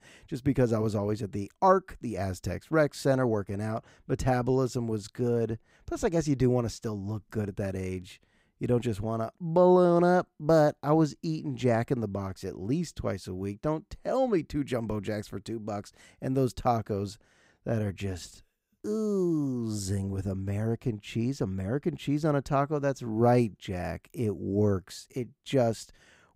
just because I was always at the arc, the Aztecs rec center working out metabolism was good. Plus, I guess you do want to still look good at that age you don't just wanna balloon up but i was eating jack in the box at least twice a week don't tell me two jumbo jacks for 2 bucks and those tacos that are just oozing with american cheese american cheese on a taco that's right jack it works it just